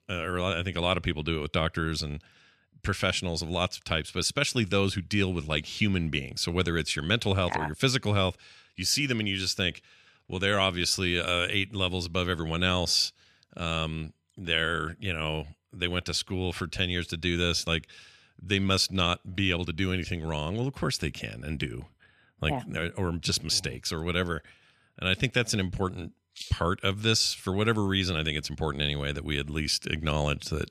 or I think a lot of people do it with doctors and professionals of lots of types, but especially those who deal with like human beings. So, whether it's your mental health yeah. or your physical health, you see them and you just think, well, they're obviously uh, eight levels above everyone else. Um, they're, you know, they went to school for 10 years to do this. Like, they must not be able to do anything wrong. Well, of course, they can and do, like, yeah. or just mistakes or whatever. And I think that's an important part of this for whatever reason. I think it's important, anyway, that we at least acknowledge that,